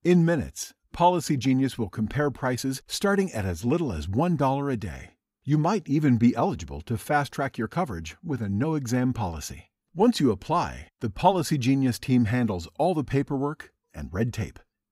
in minutes policygenius will compare prices starting at as little as $1 a day you might even be eligible to fast-track your coverage with a no-exam policy once you apply, the Policy Genius team handles all the paperwork and red tape.